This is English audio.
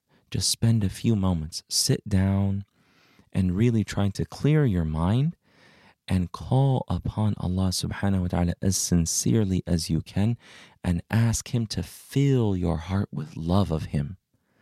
just spend a few moments, sit down, and really try to clear your mind. And call upon Allah subhanahu wa ta'ala as sincerely as you can and ask him to fill your heart with love of him.